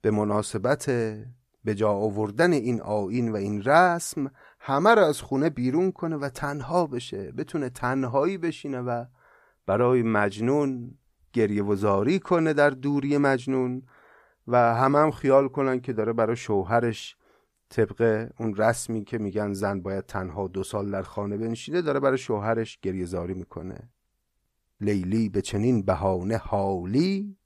به مناسبت به جا آوردن این آین و این رسم همه را از خونه بیرون کنه و تنها بشه بتونه تنهایی بشینه و برای مجنون گریه وزاری کنه در دوری مجنون و همم هم خیال کنن که داره برای شوهرش طبقه اون رسمی که میگن زن باید تنها دو سال در خانه بنشینه داره برای شوهرش گریه زاری میکنه لیلی به چنین بهانه حالی